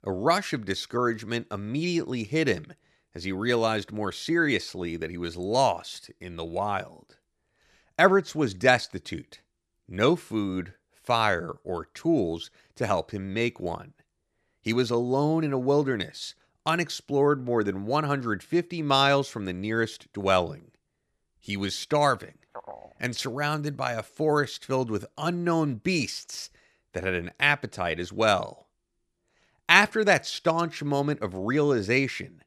A rush of discouragement immediately hit him as he realized more seriously that he was lost in the wild. Everts was destitute, no food, fire, or tools to help him make one. He was alone in a wilderness, Unexplored more than 150 miles from the nearest dwelling. He was starving and surrounded by a forest filled with unknown beasts that had an appetite as well. After that staunch moment of realization,